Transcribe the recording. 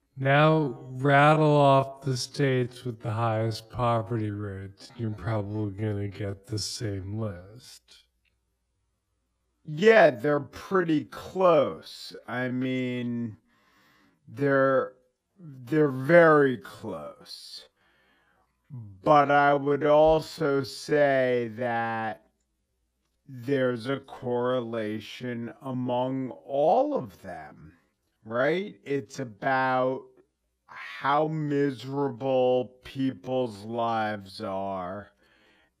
now rattle off the states with the highest poverty rates and you're probably going to get the same list yeah they're pretty close i mean they're they're very close but i would also say that there's a correlation among all of them right it's about how miserable people's lives are